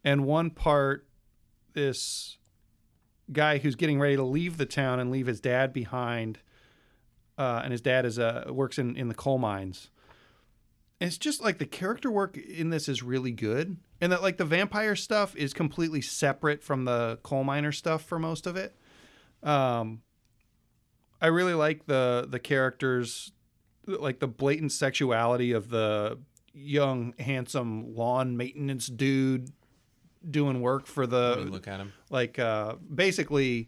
And one part, this guy who's getting ready to leave the town and leave his dad behind, uh, and his dad is a uh, works in, in the coal mines. And it's just like the character work in this is really good, and that like the vampire stuff is completely separate from the coal miner stuff for most of it. Um, I really like the the characters, like the blatant sexuality of the young handsome lawn maintenance dude. Doing work for the look at him like uh basically